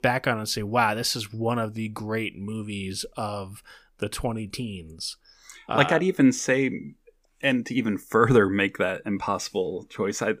back on and say, wow, this is one of the great movies of the 20 teens? Like, uh, I'd even say, and to even further make that impossible choice, I'd